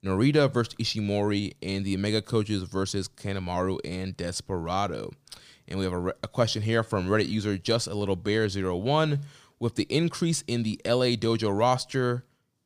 Narita versus Ishimori and the Omega Coaches versus Kanemaru and Desperado. And we have a, re- a question here from Reddit user just a little justAlittleBear01. With the increase in the LA Dojo roster,